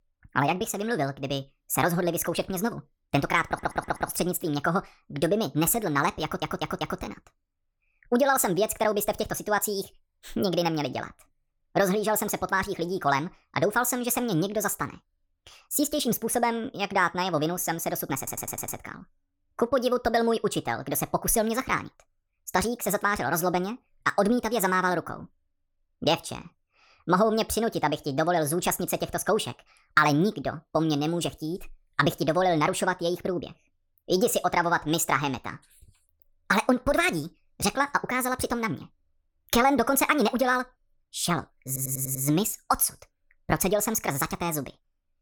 Ale jak bych se vymluvil, kdyby se rozhodli vyzkoušet mě znovu? Tentokrát prostřednictvím někoho, kdo by mi nesedl na lep jako tenat. Udělal jsem věc, kterou byste v těchto situacích nikdy neměli dělat. Rozhlížel jsem se po tvářích lidí kolem a doufal jsem, že se mě někdo zastane. S jistějším způsobem, jak dát najevo vinu, jsem se dosud nesetkal. Ku podivu, to byl můj učitel, kdo se pokusil mě zachránit. Stařík se zatvářel rozlobeně a odmítavě zamával rukou. Děvče, mohou mě přinutit, abych ti dovolil zúčastnit se těchto zkoušek, ale nikdo po mně nemůže chtít abych ti dovolil narušovat jejich průběh. Jdi si otravovat mistra Hemeta. Ale on podvádí, řekla a ukázala přitom na mě. Kelen dokonce ani neudělal. Šelo, zmiz odsud. Procedil jsem skrz zaťaté zuby.